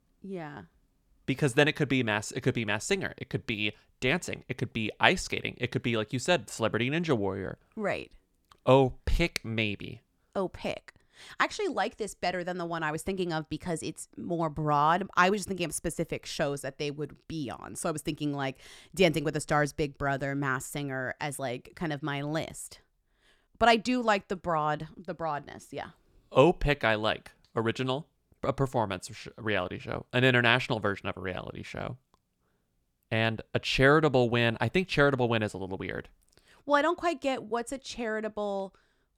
Yeah. Because then it could be mass it could be mass singer. It could be dancing. It could be ice skating. It could be like you said celebrity ninja warrior. Right. O pick maybe oh pick i actually like this better than the one i was thinking of because it's more broad i was just thinking of specific shows that they would be on so i was thinking like dancing with the stars big brother mass singer as like kind of my list but i do like the broad the broadness yeah oh pick i like original a performance sh- a reality show an international version of a reality show and a charitable win i think charitable win is a little weird well i don't quite get what's a charitable